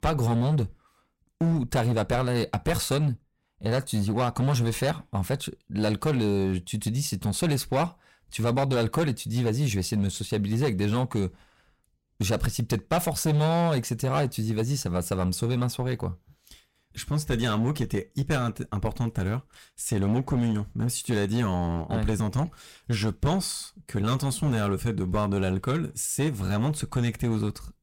pas grand monde où tu arrives à parler à personne et là tu te dis waouh ouais, comment je vais faire en fait l'alcool tu te dis c'est ton seul espoir tu vas boire de l'alcool et tu dis vas-y, je vais essayer de me sociabiliser avec des gens que j'apprécie peut-être pas forcément, etc. Et tu dis vas-y, ça va, ça va me sauver ma soirée quoi. Je pense c'est à dire un mot qui était hyper important tout à l'heure, c'est le mot communion. Même si tu l'as dit en, en ouais. plaisantant, je pense que l'intention derrière le fait de boire de l'alcool, c'est vraiment de se connecter aux autres.